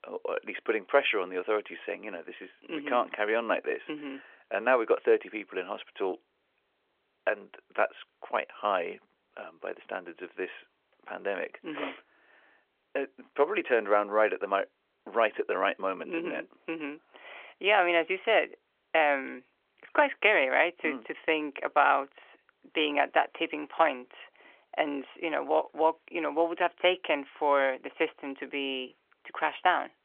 or, or at least putting pressure on the authorities saying, you know, this is, mm-hmm. we can't carry on like this. Mm-hmm. and now we've got 30 people in hospital, and that's quite high um, by the standards of this pandemic. Mm-hmm. it probably turned around right at the moment. Right at the right moment, didn't mm-hmm. it? Mm-hmm. Yeah, I mean, as you said, um, it's quite scary, right, to mm. to think about being at that tipping point, and you know what what you know what would have taken for the system to be to crash down,